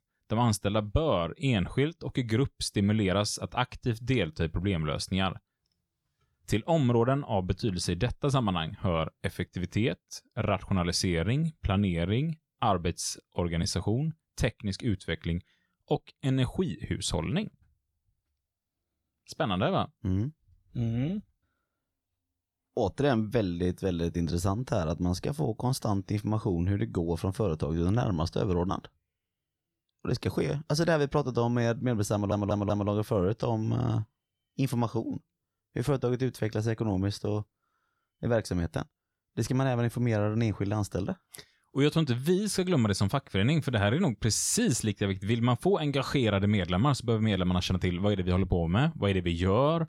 de anställda bör, enskilt och i grupp, stimuleras att aktivt delta i problemlösningar. Till områden av betydelse i detta sammanhang hör effektivitet, rationalisering, planering, arbetsorganisation, teknisk utveckling och energihushållning. Spännande, va? Mm. mm. Återigen väldigt, väldigt intressant här att man ska få konstant information hur det går från företaget till den närmaste överordnad. Och det ska ske. Alltså det här vi pratade om med Medborgarsammanlagen förut, om uh, information. Hur företaget utvecklas ekonomiskt och i verksamheten. Det ska man även informera den enskilda anställda. Och jag tror inte vi ska glömma det som fackförening, för det här är nog precis lika viktigt. Vill man få engagerade medlemmar så behöver medlemmarna känna till vad är det vi håller på med, vad är det vi gör,